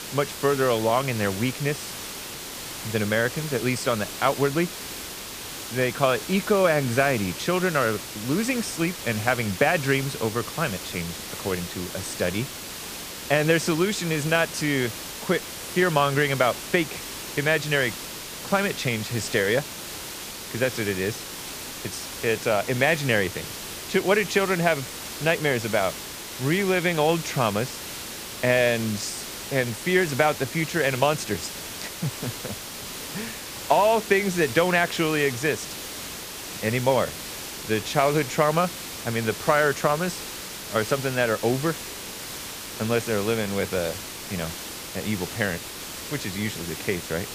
much further along in their weakness than Americans, at least on the outwardly. They call it eco anxiety. Children are losing sleep and having bad dreams over climate change, according to a study. And their solution is not to quit fear mongering about fake imaginary climate change hysteria, because that's what it is. It's, it's uh, imaginary things. Ch- what do children have nightmares about? Reliving old traumas and, and fears about the future and monsters. All things that don't actually exist Anymore the childhood trauma. I mean the prior traumas are something that are over unless they're living with a you know an evil parent, which is usually the case right